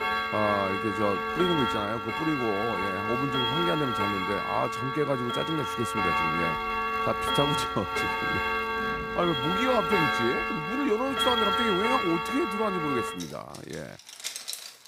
아 이게 저 뿌리는 거 있잖아요. 그거 뿌리고 예, 5분 정도 환기안되면 잤는데 아잠깨 가지고 짜증나 죽겠습니다. 지금 예. 다 비슷하군요. 지금 예. 아왜 모기가 갑자기 있지? 근데 물을 열어놓지도 않는데 갑자기 우행하고 어떻게 들어왔는지 모르겠습니다. 예,